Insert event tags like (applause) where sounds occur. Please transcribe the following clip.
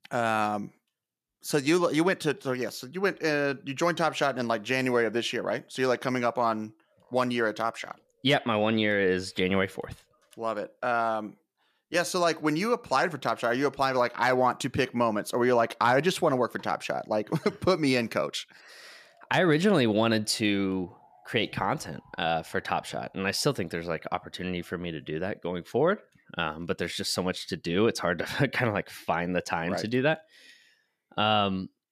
so you you went to so yes yeah, so you went uh, you joined Top Shot in like January of this year right so you're like coming up on one year at Top Shot Yep. my one year is January fourth love it um yeah so like when you applied for Top Shot are you applying to like I want to pick moments or were you like I just want to work for Top Shot like (laughs) put me in coach I originally wanted to create content uh, for Top Shot and I still think there's like opportunity for me to do that going forward um, but there's just so much to do it's hard to (laughs) kind of like find the time right. to do that. Um